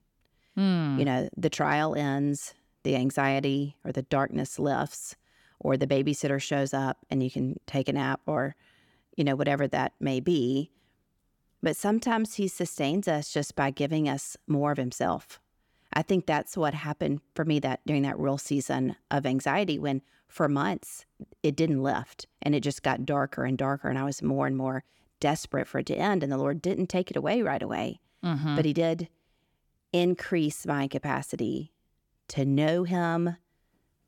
Mm. You know, the trial ends, the anxiety or the darkness lifts or the babysitter shows up and you can take a nap or you know whatever that may be but sometimes he sustains us just by giving us more of himself i think that's what happened for me that during that real season of anxiety when for months it didn't lift and it just got darker and darker and i was more and more desperate for it to end and the lord didn't take it away right away mm-hmm. but he did increase my capacity to know him